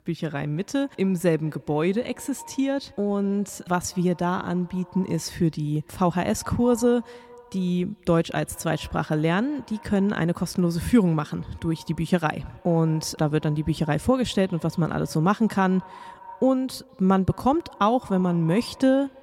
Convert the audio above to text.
Bücherei Mitte im selben Gebäude existiert. Und was wir da anbieten, ist für die VHS-Kurse, die Deutsch als Zweitsprache lernen, die können eine kostenlose Führung machen durch die Bücherei. Und da wird dann die Bücherei vorgestellt und was man alles so machen kann. Und man bekommt auch, wenn man möchte,